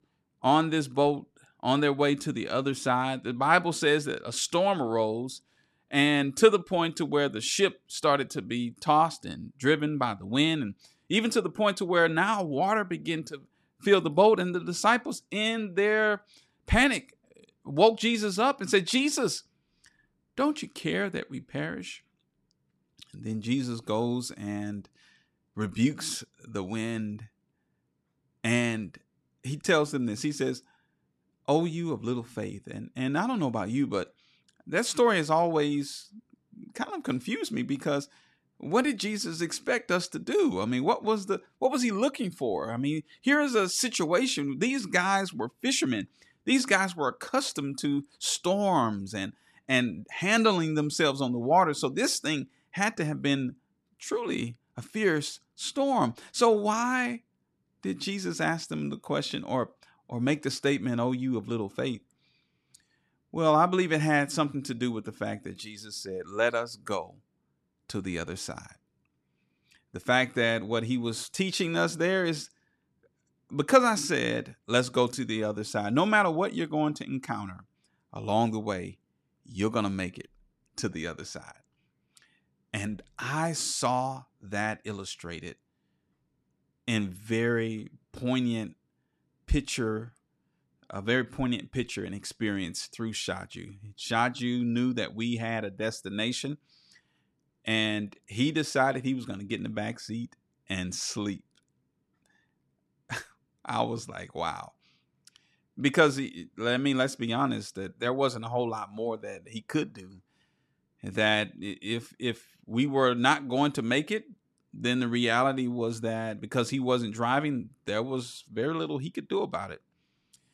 on this boat, on their way to the other side, the Bible says that a storm arose. And to the point to where the ship started to be tossed and driven by the wind, and even to the point to where now water began to fill the boat, and the disciples, in their panic, woke Jesus up and said, "Jesus, don't you care that we perish and Then Jesus goes and rebukes the wind, and he tells them this he says, oh, you of little faith and and I don't know about you, but that story has always kind of confused me because what did Jesus expect us to do? I mean, what was the what was he looking for? I mean, here's a situation, these guys were fishermen. These guys were accustomed to storms and and handling themselves on the water. So this thing had to have been truly a fierce storm. So why did Jesus ask them the question or or make the statement, "Oh you of little faith?" Well, I believe it had something to do with the fact that Jesus said, "Let us go to the other side." The fact that what he was teaching us there is because I said, "Let's go to the other side." No matter what you're going to encounter along the way, you're going to make it to the other side. And I saw that illustrated in very poignant picture a very poignant picture and experience through Shaju. Shaju knew that we had a destination, and he decided he was going to get in the back seat and sleep. I was like, "Wow," because let I me mean, let's be honest that there wasn't a whole lot more that he could do. That if if we were not going to make it, then the reality was that because he wasn't driving, there was very little he could do about it.